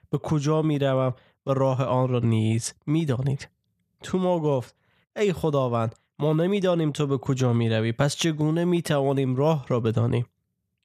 به کجا می و راه آن را نیز میدانید تو ما گفت ای خداوند ما نمی دانیم تو به کجا می روی. پس چگونه می توانیم راه را بدانیم